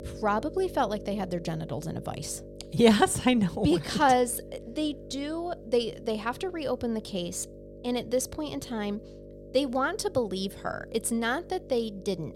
probably felt like they had their genitals in a vice. Yes, I know. Because they do they they have to reopen the case and at this point in time they want to believe her. It's not that they didn't.